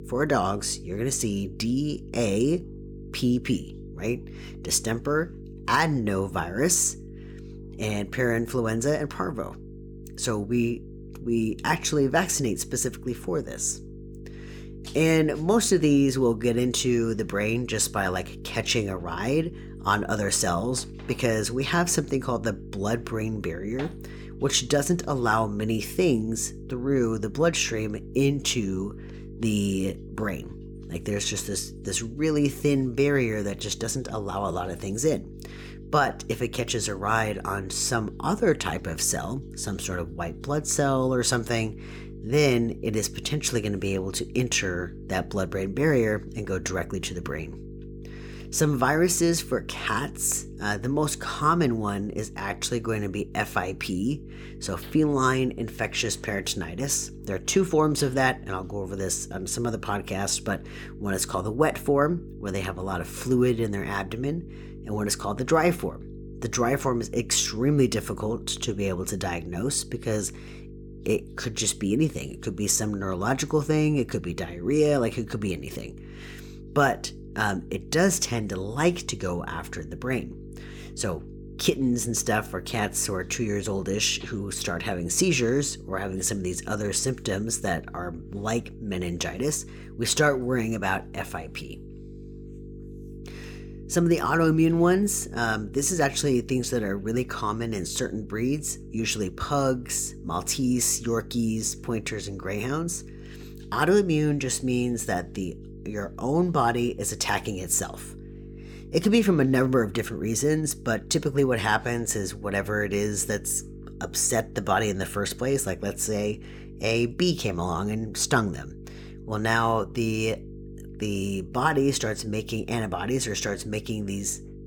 for dogs, you're going to see DA pp right distemper adenovirus and parainfluenza and parvo so we we actually vaccinate specifically for this and most of these will get into the brain just by like catching a ride on other cells because we have something called the blood brain barrier which doesn't allow many things through the bloodstream into the brain like there's just this, this really thin barrier that just doesn't allow a lot of things in. But if it catches a ride on some other type of cell, some sort of white blood cell or something, then it is potentially going to be able to enter that blood brain barrier and go directly to the brain some viruses for cats uh, the most common one is actually going to be fip so feline infectious peritonitis there are two forms of that and i'll go over this on some other podcasts but one is called the wet form where they have a lot of fluid in their abdomen and one is called the dry form the dry form is extremely difficult to be able to diagnose because it could just be anything it could be some neurological thing it could be diarrhea like it could be anything but um, it does tend to like to go after the brain so kittens and stuff or cats who are two years oldish who start having seizures or having some of these other symptoms that are like meningitis we start worrying about fip some of the autoimmune ones um, this is actually things that are really common in certain breeds usually pugs maltese yorkies pointers and greyhounds autoimmune just means that the your own body is attacking itself. It could be from a number of different reasons, but typically what happens is whatever it is that's upset the body in the first place, like let's say a bee came along and stung them. Well, now the the body starts making antibodies or starts making these